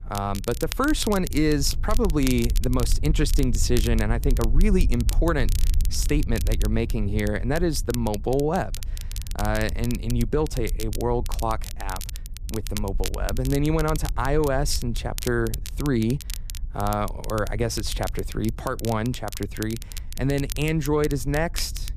Um, but the first one is probably the most interesting decision, and I think a really important statement that you're making here and that is the mobile web. Uh, and and you built a, a world clock app with the mobile web. And then you went on to iOS in chapter three. Uh, or I guess it's chapter three, part one, chapter three. And then Android is next,